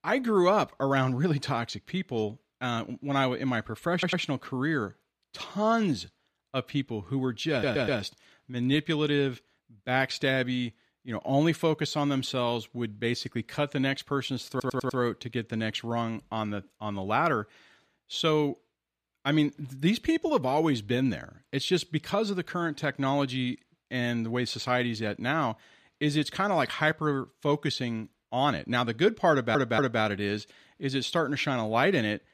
i grew up around really toxic people uh, when i was in my professional career tons of people who were just manipulative backstabby you know, only focus on themselves would basically cut the next person's throat to get the next rung on the on the ladder. So, I mean, these people have always been there. It's just because of the current technology and the way society's at now is it's kind of like hyper focusing on it. Now, the good part about it is is it's starting to shine a light in it,